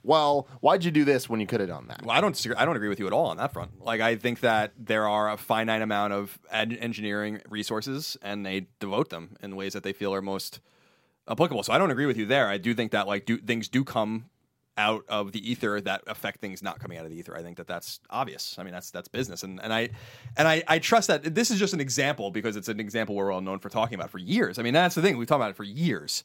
well, why'd you do this when you could have done that? Well, I don't. I don't agree with you at all on that front. Like, I think that there are a finite amount of engineering resources, and they devote them in ways that they feel are most applicable. So, I don't agree with you there. I do think that like do, things do come. Out of the ether that affect things not coming out of the ether, I think that that's obvious. I mean, that's that's business, and and I, and I i trust that this is just an example because it's an example we're all known for talking about for years. I mean, that's the thing we've talked about it for years.